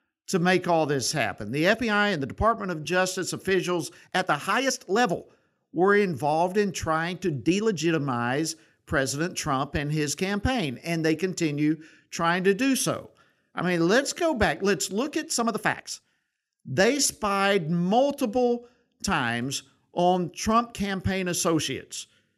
to make all this happen? The FBI and the Department of Justice officials at the highest level were involved in trying to delegitimize President Trump and his campaign, and they continue trying to do so. I mean, let's go back, let's look at some of the facts. They spied multiple. Times on Trump campaign associates.